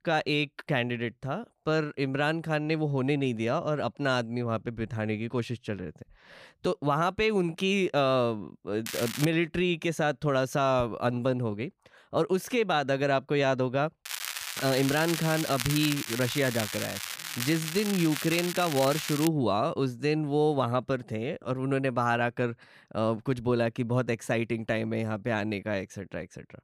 का एक कैंडिडेट था पर इमरान खान ने वो होने नहीं दिया और अपना आदमी वहाँ पे बिठाने की कोशिश चल रहे थे तो वहाँ पे उनकी मिलिट्री के साथ थोड़ा सा अनबन हो गई और उसके बाद अगर आपको याद होगा इमरान खान अभी रशिया जा कर आए जिस दिन यूक्रेन का वॉर शुरू हुआ उस दिन वो वहाँ पर थे और उन्होंने बाहर आकर कुछ बोला कि बहुत एक्साइटिंग टाइम है यहाँ पे आने का एक्सेट्रा